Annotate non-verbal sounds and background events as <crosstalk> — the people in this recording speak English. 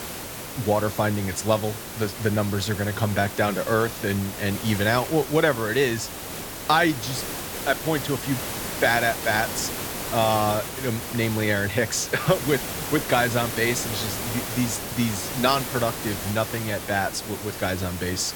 water finding its level the the numbers are going to come back down to earth and and even out w- whatever it is I just I point to a few bad at bats, uh, you know, namely Aaron Hicks <laughs> with with guys on base and it's just th- these these non productive nothing at bats w- with guys on base